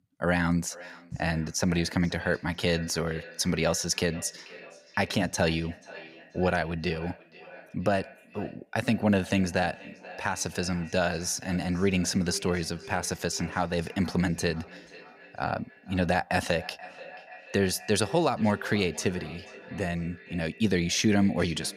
around and somebody who's coming to hurt my kids or somebody else's kids I can't tell you what I would do but I think one of the things that pacifism does and and reading some of the stories of pacifists and how they've implemented uh, you know that ethic there's there's a whole lot more creativity than you know either you shoot them or you just